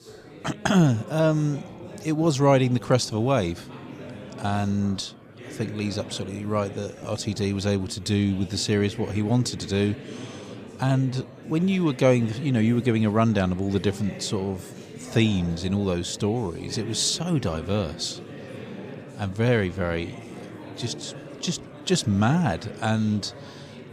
um, it was riding the crest of a wave, and I think Lee's absolutely right that RTD was able to do with the series what he wanted to do. And when you were going, you know, you were giving a rundown of all the different sort of themes in all those stories. It was so diverse mm. and very, very just, just, just mad. And